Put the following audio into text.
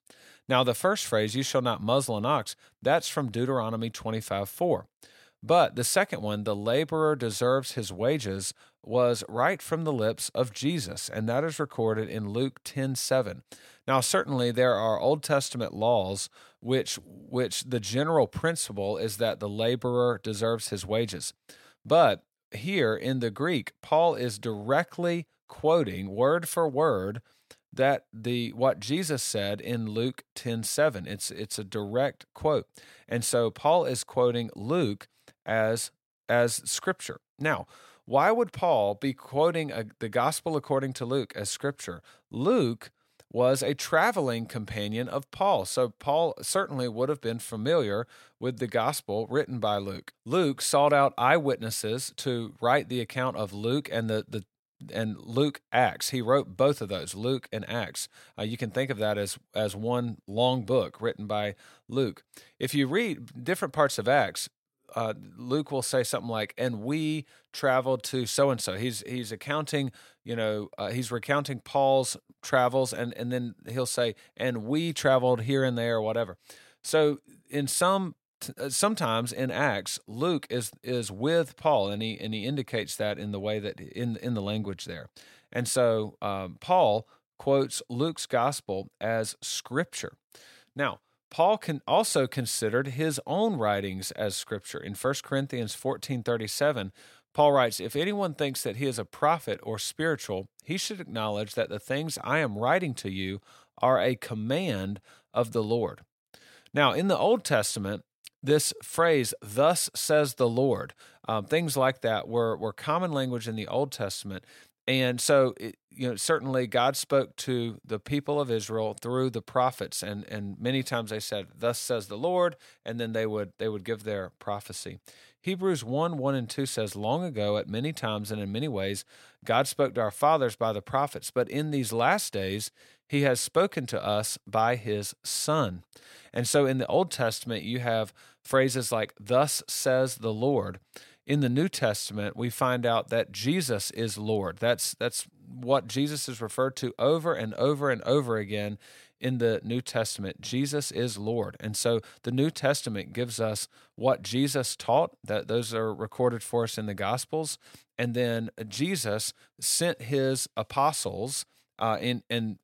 Now the first phrase, you shall not muzzle an ox, that's from Deuteronomy twenty-five four. But the second one the laborer deserves his wages was right from the lips of Jesus and that is recorded in Luke 10:7. Now certainly there are Old Testament laws which which the general principle is that the laborer deserves his wages. But here in the Greek Paul is directly quoting word for word that the what Jesus said in Luke 10:7 it's it's a direct quote. And so Paul is quoting Luke as as scripture. Now, why would Paul be quoting a, the gospel according to Luke as scripture? Luke was a traveling companion of Paul. So Paul certainly would have been familiar with the gospel written by Luke. Luke sought out eyewitnesses to write the account of Luke and the, the and Luke Acts. He wrote both of those, Luke and Acts. Uh, you can think of that as as one long book written by Luke. If you read different parts of Acts uh, luke will say something like and we traveled to so-and-so he's he's accounting you know uh, he's recounting paul's travels and and then he'll say and we traveled here and there whatever so in some sometimes in acts luke is is with paul and he and he indicates that in the way that in in the language there and so um, paul quotes luke's gospel as scripture now Paul can also considered his own writings as scripture. In 1 Corinthians 14.37, Paul writes, If anyone thinks that he is a prophet or spiritual, he should acknowledge that the things I am writing to you are a command of the Lord. Now, in the Old Testament, this phrase, Thus says the Lord, um, things like that were, were common language in the Old Testament. And so, you know, certainly God spoke to the people of Israel through the prophets, and and many times they said, "Thus says the Lord," and then they would they would give their prophecy. Hebrews one one and two says, "Long ago, at many times and in many ways, God spoke to our fathers by the prophets, but in these last days He has spoken to us by His Son." And so, in the Old Testament, you have phrases like, "Thus says the Lord." in the new testament we find out that jesus is lord that's, that's what jesus is referred to over and over and over again in the new testament jesus is lord and so the new testament gives us what jesus taught that those are recorded for us in the gospels and then jesus sent his apostles uh, in, in,